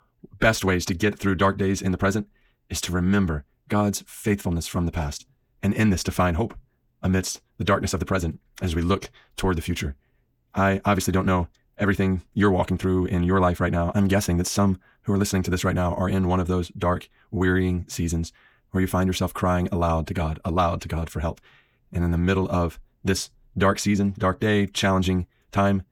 best ways to get through dark days in the present is to remember God's faithfulness from the past and in this to find hope amidst the darkness of the present as we look toward the future. I obviously don't know everything you're walking through in your life right now. I'm guessing that some who are listening to this right now are in one of those dark, wearying seasons where you find yourself crying aloud to God, aloud to God for help. And in the middle of this dark season, dark day, challenging time,